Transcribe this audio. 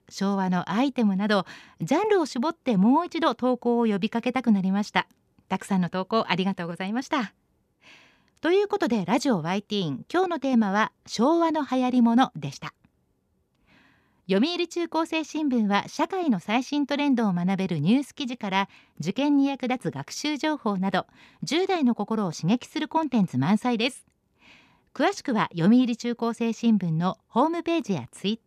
、昭和のアイテムなど、ジャンルを絞ってもう一度投稿を呼びかけたくなりました。たくさんの投稿ありがとうございました。ということで、ラジオ y t i ン今日のテーマは昭和の流行りものでした。読売中高生新聞は社会の最新トレンドを学べるニュース記事から受験に役立つ、学習情報など10代の心を刺激するコンテンツ満載です。詳しくは読売中高生新聞のホームページやツイ